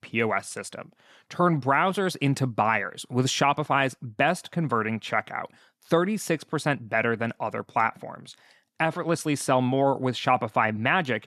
POS system. Turn browsers into buyers with Shopify's best converting checkout, 36% better than other platforms. Effortlessly sell more with Shopify Magic,